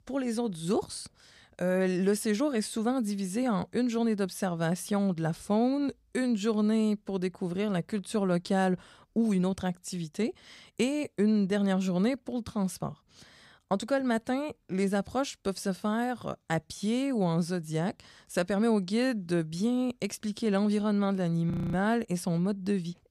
pour les autres ours. Euh, le séjour est souvent divisé en une journée d'observation de la faune, une journée pour découvrir la culture locale ou une autre activité, et une dernière journée pour le transport. En tout cas, le matin, les approches peuvent se faire à pied ou en zodiac. Ça permet au guide de bien expliquer l'environnement de l'animal et son mode de vie.